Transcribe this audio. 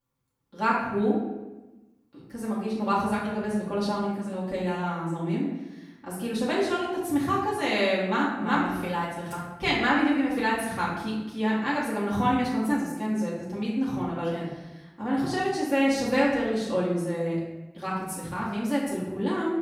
רק הוא, כזה מרגיש נורא חזק לגבי זה, וכל השאר מין כזה, אוקיי, יאללה, זורמים, אז כאילו שווה לשאול את עצמך כזה, מה, מה, מה היא מפעילה ma... אצלך. כן, מה בדיוק היא מפעילה אצלך? כי, כי אגב, זה גם נכון אם יש קונצנזוס, כן? זה, זה תמיד נכון, אבל... כן. אבל אני חושבת שזה שווה יותר לשאול אם זה רק אצלך, ואם זה אצל כולם,